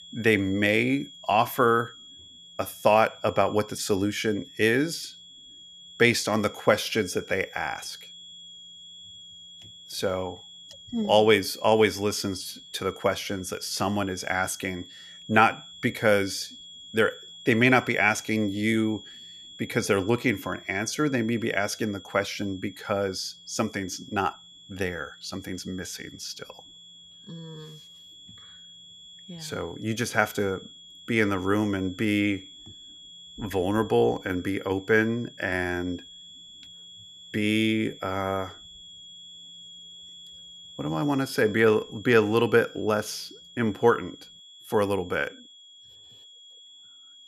they may offer a thought about what the solution is based on the questions that they ask. So always, always listens to the questions that someone is asking, not because they're they may not be asking you because they're looking for an answer. They may be asking the question because something's not there something's missing still mm. yeah. so you just have to be in the room and be vulnerable and be open and be uh, what do i want to say be a, be a little bit less important for a little bit